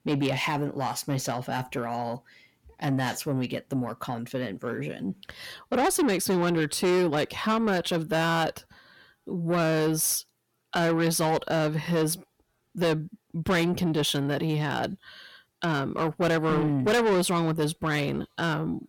maybe i haven't lost myself after all and that's when we get the more confident version what also makes me wonder too like how much of that was a result of his the brain condition that he had um or whatever mm. whatever was wrong with his brain um